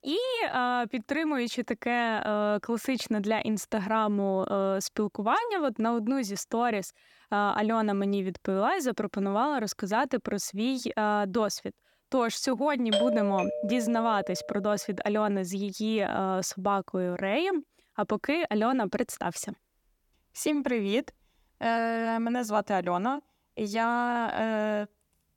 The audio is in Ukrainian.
І підтримуючи таке класичне для інстаграму спілкування, от на одну зі сторіс Альона мені відповіла і запропонувала розказати про свій досвід. Тож сьогодні будемо дізнаватись про досвід Альони з її собакою Реєм. А поки Альона представся. Всім привіт! Мене звати Альона. Я